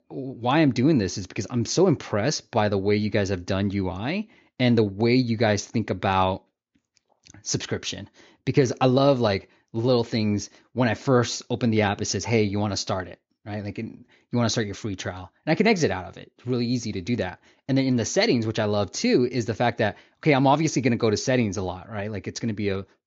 I, why I'm doing this is because I'm so impressed by the way you guys have done UI and the way you guys think about subscription. Because I love like little things. When I first open the app, it says, "Hey, you want to start it? Right? Like, and you want to start your free trial?" And I can exit out of it. It's really easy to do that. And then in the settings, which I love too, is the fact that okay, I'm obviously going to go to settings a lot, right? Like, it's going to be a